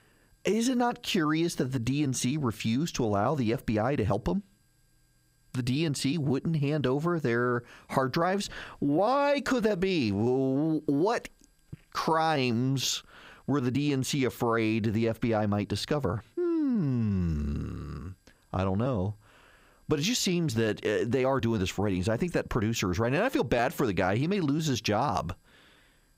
Is it not curious that the DNC refused to allow the FBI to help him? The DNC wouldn't hand over their hard drives? Why could that be? What crimes were the DNC afraid the FBI might discover? Hmm. I don't know but it just seems that they are doing this for ratings. i think that producer is right, and i feel bad for the guy. he may lose his job,